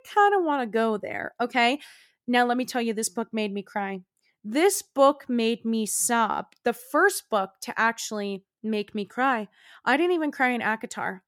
kind of want to go there. Okay. Now let me tell you, this book made me cry. This book made me sob. The first book to actually make me cry. I didn't even cry in akatar